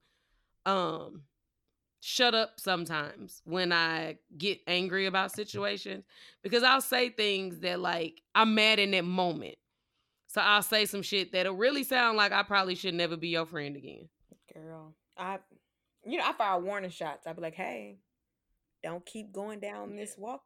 um shut up sometimes when I get angry about situations, because I'll say things that like I'm mad in that moment. So I'll say some shit that'll really sound like I probably should never be your friend again. Girl. I, you know, I fire warning shots. I'd be like, Hey, don't keep going down yeah. this